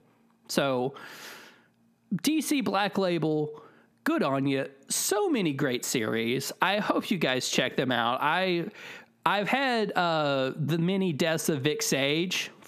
so dc black label good on you so many great series i hope you guys check them out I, i've i had uh, the many deaths of vic sage